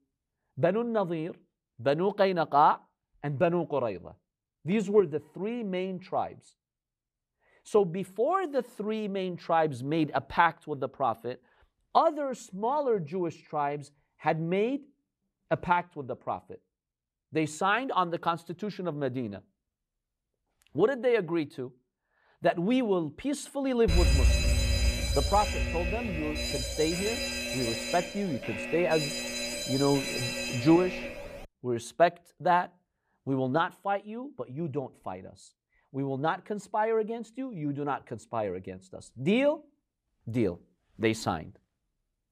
Banu Nadir Banu Qaynaqa and Banu Qurayza these were the three main tribes so before the three main tribes made a pact with the prophet other smaller Jewish tribes had made a pact with the prophet they signed on the constitution of Medina what did they agree to that we will peacefully live with Muslims. The Prophet told them, You can stay here. We respect you. You can stay as, you know, Jewish. We respect that. We will not fight you, but you don't fight us. We will not conspire against you. You do not conspire against us. Deal, deal. They signed.